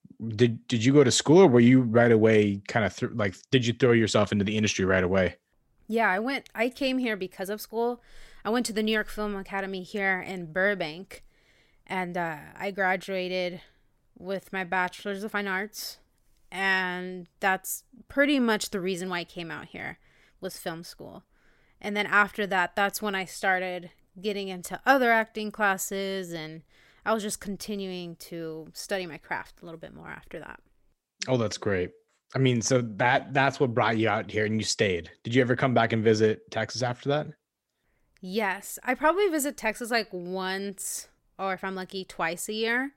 did did you go to school or were you right away kind of th- like did you throw yourself into the industry right away? Yeah, i went i came here because of school. I went to the New York Film Academy here in Burbank and uh i graduated with my bachelor's of fine arts and that's pretty much the reason why i came out here was film school and then after that that's when i started getting into other acting classes and i was just continuing to study my craft a little bit more after that. oh that's great i mean so that that's what brought you out here and you stayed did you ever come back and visit texas after that yes i probably visit texas like once or if i'm lucky twice a year